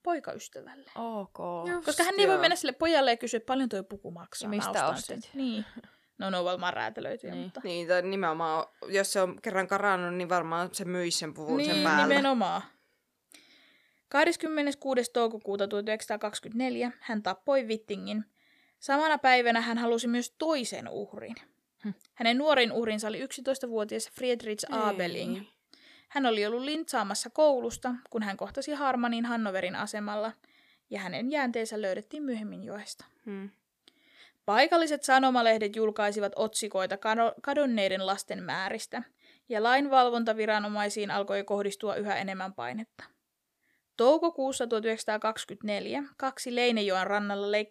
poikaystävälle. Okay. Just... Koska hän ei voi mennä sille pojalle ja kysyä, että paljon tuo puku maksaa. Ja mistä ostit? Niin. No, ne on varmaan räätälöityjä. Niin, Mutta... niin to, jos se on kerran karannut, niin varmaan se myi sen puvun niin, sen välillä. nimenomaan. 26. toukokuuta 1924 hän tappoi Wittingin. Samana päivänä hän halusi myös toisen uhrin. Hänen nuorin uhrinsa oli 11-vuotias Friedrich Abeling. Hän oli ollut Lintsaamassa koulusta, kun hän kohtasi Harmanin Hannoverin asemalla ja hänen jäänteensä löydettiin myöhemmin joesta. Paikalliset sanomalehdet julkaisivat otsikoita Kadonneiden lasten määristä ja lainvalvontaviranomaisiin alkoi kohdistua yhä enemmän painetta. Toukokuussa 1924 kaksi Leinejoen rannalla